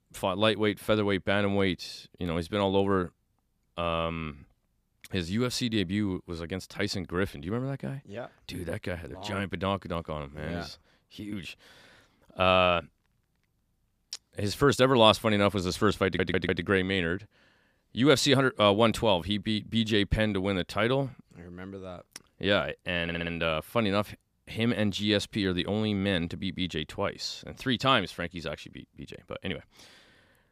fought lightweight, featherweight, bantamweight. You know, he's been all over. Um, his UFC debut was against Tyson Griffin. Do you remember that guy? Yeah. Dude, that guy had Long. a giant Pedonka dunk on him. Man, yeah. he's huge. Uh, his first ever loss, funny enough, was his first fight to Gray Maynard. UFC 100, uh, 112. He beat BJ Penn to win the title. I remember that. Yeah. And uh, funny enough, him and GSP are the only men to beat BJ twice. And three times, Frankie's actually beat BJ. But anyway.